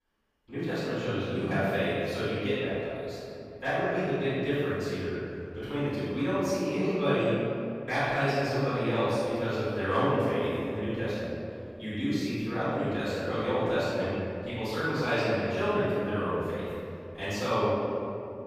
New Testament shows you have faith so you get baptized. That would be right. the big difference here between the two. We don't see anybody baptizing somebody else because of their own faith in the New Testament. You do see throughout the New Testament or the Old Testament people circumcising their children through their own faith. And so